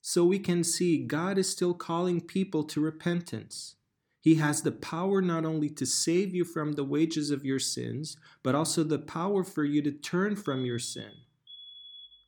So we can see God is still calling people to repentance. He has the power not only to save you from the wages of your sins, but also the power for you to turn from your sin.